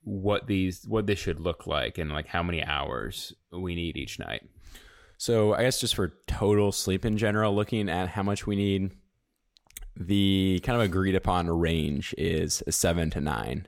what these what they should look like and like how many hours we need each night so i guess just for total sleep in general looking at how much we need the kind of agreed upon range is a seven to nine,